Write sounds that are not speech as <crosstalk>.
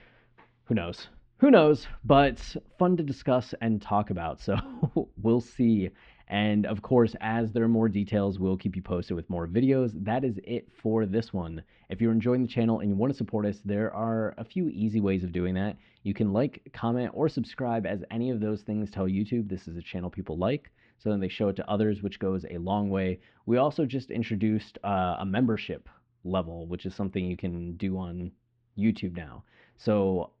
Who knows? Who knows? But fun to discuss and talk about. So <laughs> we'll see. And of course, as there are more details, we'll keep you posted with more videos. That is it for this one. If you're enjoying the channel and you want to support us, there are a few easy ways of doing that. You can like, comment, or subscribe as any of those things tell YouTube this is a channel people like. So then they show it to others, which goes a long way. We also just introduced uh, a membership level, which is something you can do on. YouTube now. So